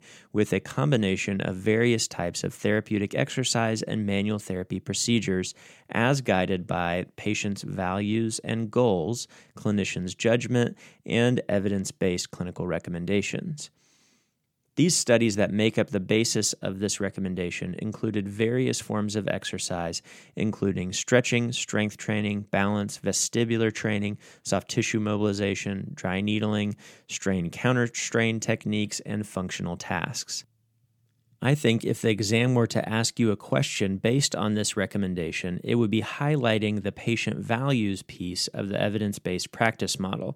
with a combination of various types of therapeutic exercise and manual therapy procedures as guided by patients' values and goals, clinicians' judgment, and evidence based clinical recommendations. These studies that make up the basis of this recommendation included various forms of exercise including stretching, strength training, balance, vestibular training, soft tissue mobilization, dry needling, strain counterstrain techniques and functional tasks. I think if the exam were to ask you a question based on this recommendation, it would be highlighting the patient values piece of the evidence based practice model